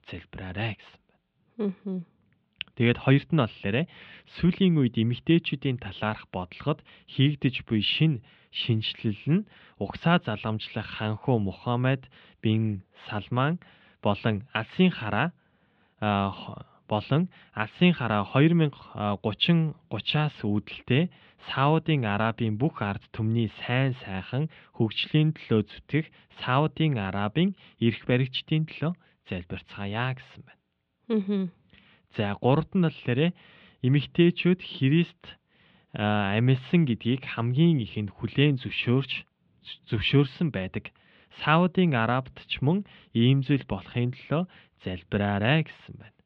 зэлбраарэ гэсэн байна. Mm Тэгээд -hmm. хоёрт нь аллаарэ сүлийн үед эмгтээчүүдийн талаарх бодлоход хийгдэж буй шин шинжилэл нь ухсаа заламжлах ханхүү Мухамад бин Салман болон Асийн Хара ө, болон альсын хара 2030 30-аас үүдэлтэй Саудын Арабын бүх ард төмний сайн сайхан хөгжлийн төлөө зүтгэж, Саудын Арабын ирэх багцдгийн төлөө залбираа гэсэн бэ. Хм. Mm -hmm. За гурдны л хэрээ эмгтээчүүд Христ амисан гэдгийг хамгийн ихэнд хүлээн зөвшөөрч зөвшөөрсөн байдаг. Саудын Арабт ч мөн ийм зүйл болохын төлөө залбираа гэсэн бэ.